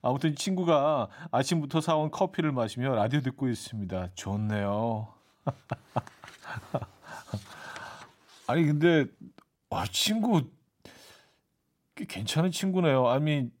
아무튼 친구가 아침부터 사온 커피를 마시며 라디오 듣고 있습니다. 좋네요. 아니 근데 아 친구 꽤 괜찮은 친구네요. 아니